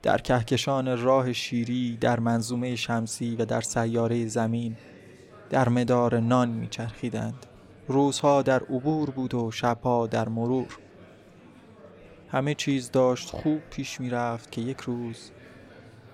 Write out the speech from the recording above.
در کهکشان راه شیری در منظومه شمسی و در سیاره زمین در مدار نان میچرخیدند روزها در عبور بود و شبها در مرور همه چیز داشت خوب پیش میرفت که یک روز